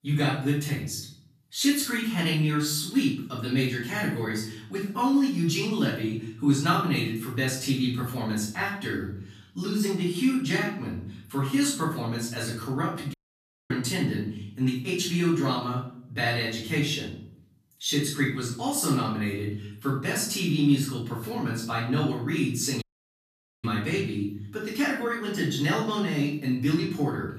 you got good taste. Schitt's Creek had a near sweep of the major categories with only Eugene Levy, who was nominated for Best TV Performance Actor. Losing to Hugh Jackman for his performance as a corrupt gay superintendent in the HBO drama Bad Education. Schitt's Creek was also nominated for Best TV Musical Performance by Noah Reed singing My Baby, but the category went to Janelle Monet and Billy Porter